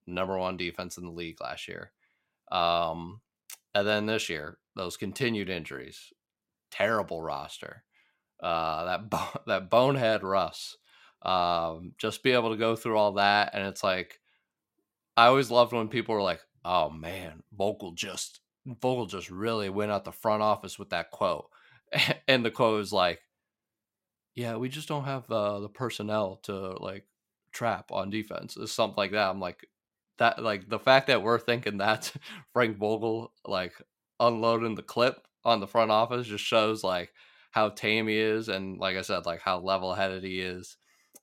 number one defense in the league last year. Um, and then this year, those continued injuries, terrible roster, uh, that bo- that bonehead Russ, um, just be able to go through all that, and it's like. I always loved when people were like, "Oh man, Vogel just Vogel just really went out the front office with that quote." And the quote was like, "Yeah, we just don't have uh, the personnel to like trap on defense." Or something like that. I'm like, that like the fact that we're thinking that Frank Vogel like unloading the clip on the front office just shows like how tame he is and like I said like how level-headed he is.